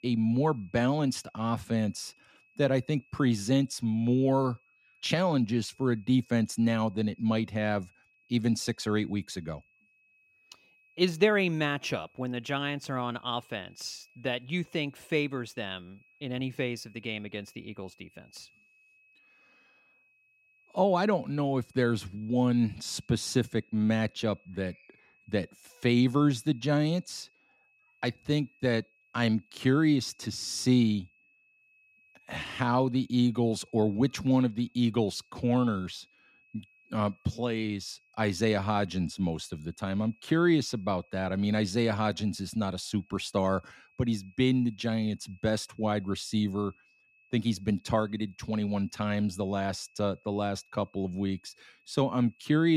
a more balanced offense that i think presents more challenges for a defense now than it might have even 6 or 8 weeks ago is there a matchup when the giants are on offense that you think favors them in any phase of the game against the eagles defense oh i don't know if there's one specific matchup that that favors the Giants. I think that I'm curious to see how the Eagles or which one of the Eagles' corners uh, plays Isaiah Hodgins most of the time. I'm curious about that. I mean, Isaiah Hodgins is not a superstar, but he's been the Giants' best wide receiver. I think he's been targeted 21 times the last uh, the last couple of weeks. So I'm